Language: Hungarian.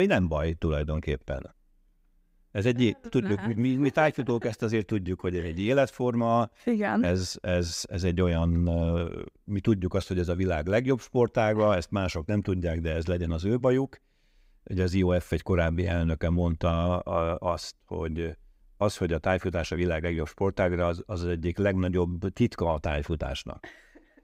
nem baj tulajdonképpen. Ez egy, tudjuk, mi, mi tájfutók ezt azért tudjuk, hogy ez egy életforma, ez, ez, ez egy olyan, mi tudjuk azt, hogy ez a világ legjobb sportágra, ezt mások nem tudják, de ez legyen az ő bajuk. Ugye az IOF egy korábbi elnöke mondta azt, hogy az, hogy a tájfutás a világ legjobb sportágra az, az egyik legnagyobb titka a tájfutásnak.